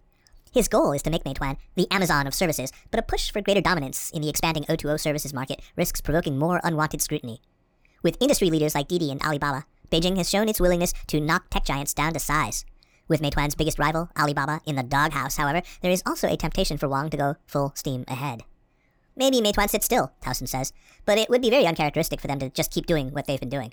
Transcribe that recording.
His goal is to make Meituan the Amazon of services, but a push for greater dominance in the expanding O2O services market risks provoking more unwanted scrutiny. With industry leaders like Didi and Alibaba, Beijing has shown its willingness to knock tech giants down to size. With Tuan's biggest rival Alibaba in the doghouse, however, there is also a temptation for Wang to go full steam ahead. Maybe Tuan sits still, Towson says, but it would be very uncharacteristic for them to just keep doing what they've been doing.